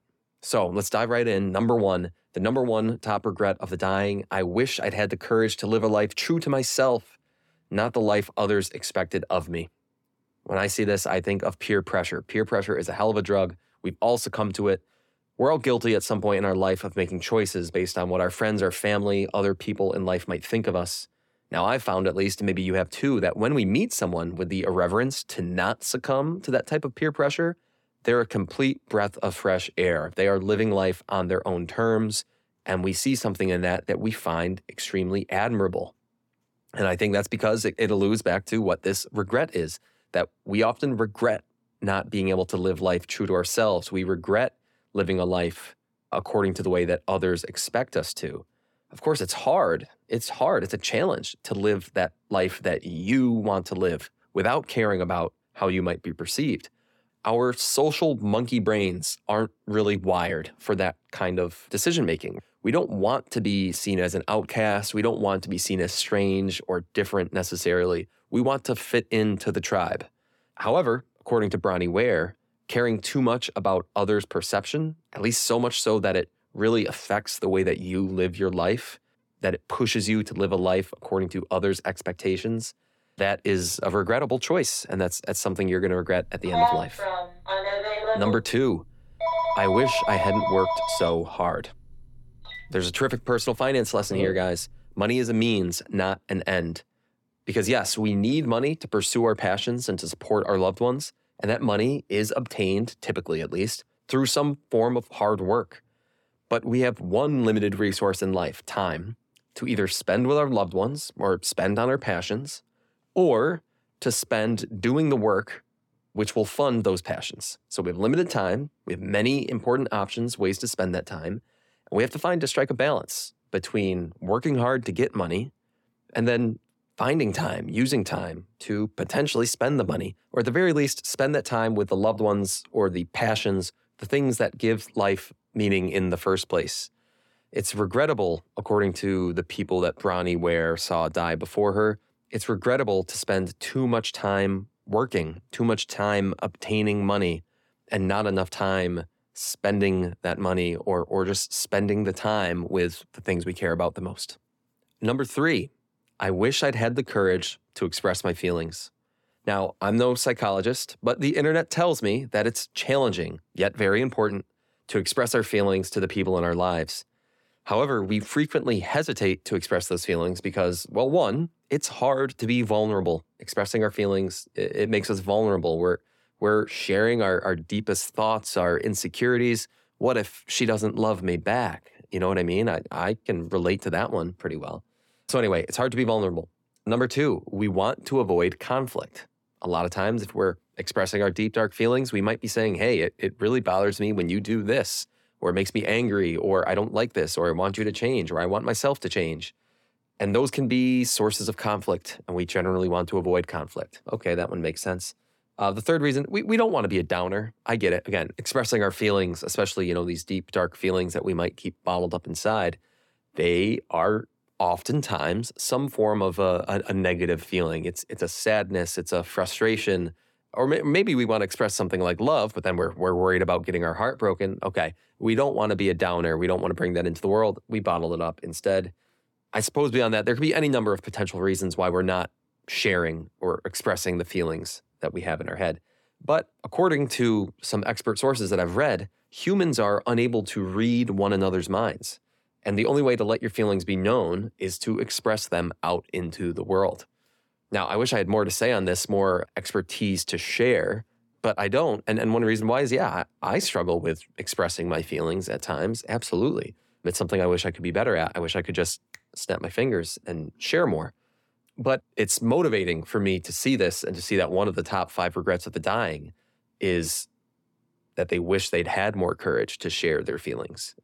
So let's dive right in. Number one, the number one top regret of the dying. I wish I'd had the courage to live a life true to myself, not the life others expected of me. When I see this, I think of peer pressure. Peer pressure is a hell of a drug. We've all succumbed to it. We're all guilty at some point in our life of making choices based on what our friends, our family, other people in life might think of us. Now, I've found at least, and maybe you have too, that when we meet someone with the irreverence to not succumb to that type of peer pressure, they're a complete breath of fresh air. They are living life on their own terms, and we see something in that that we find extremely admirable. And I think that's because it alludes back to what this regret is that we often regret not being able to live life true to ourselves. We regret Living a life according to the way that others expect us to. Of course, it's hard. It's hard. It's a challenge to live that life that you want to live without caring about how you might be perceived. Our social monkey brains aren't really wired for that kind of decision making. We don't want to be seen as an outcast. We don't want to be seen as strange or different necessarily. We want to fit into the tribe. However, according to Bronnie Ware, Caring too much about others' perception, at least so much so that it really affects the way that you live your life, that it pushes you to live a life according to others' expectations, that is a regrettable choice. And that's, that's something you're going to regret at the end of life. Number two, I wish I hadn't worked so hard. There's a terrific personal finance lesson here, guys. Money is a means, not an end. Because yes, we need money to pursue our passions and to support our loved ones and that money is obtained typically at least through some form of hard work but we have one limited resource in life time to either spend with our loved ones or spend on our passions or to spend doing the work which will fund those passions so we have limited time we have many important options ways to spend that time and we have to find to strike a balance between working hard to get money and then finding time using time to potentially spend the money or at the very least spend that time with the loved ones or the passions the things that give life meaning in the first place it's regrettable according to the people that ronnie ware saw die before her it's regrettable to spend too much time working too much time obtaining money and not enough time spending that money or or just spending the time with the things we care about the most number three i wish i'd had the courage to express my feelings now i'm no psychologist but the internet tells me that it's challenging yet very important to express our feelings to the people in our lives however we frequently hesitate to express those feelings because well one it's hard to be vulnerable expressing our feelings it makes us vulnerable we're, we're sharing our, our deepest thoughts our insecurities what if she doesn't love me back you know what i mean i, I can relate to that one pretty well so anyway it's hard to be vulnerable number two we want to avoid conflict a lot of times if we're expressing our deep dark feelings we might be saying hey it, it really bothers me when you do this or it makes me angry or i don't like this or i want you to change or i want myself to change and those can be sources of conflict and we generally want to avoid conflict okay that one makes sense uh, the third reason we, we don't want to be a downer i get it again expressing our feelings especially you know these deep dark feelings that we might keep bottled up inside they are Oftentimes, some form of a, a negative feeling. It's, it's a sadness, it's a frustration. Or maybe we want to express something like love, but then we're, we're worried about getting our heart broken. Okay, we don't want to be a downer. We don't want to bring that into the world. We bottle it up instead. I suppose beyond that, there could be any number of potential reasons why we're not sharing or expressing the feelings that we have in our head. But according to some expert sources that I've read, humans are unable to read one another's minds. And the only way to let your feelings be known is to express them out into the world. Now, I wish I had more to say on this, more expertise to share, but I don't. And, and one reason why is yeah, I, I struggle with expressing my feelings at times. Absolutely. It's something I wish I could be better at. I wish I could just snap my fingers and share more. But it's motivating for me to see this and to see that one of the top five regrets of the dying is that they wish they'd had more courage to share their feelings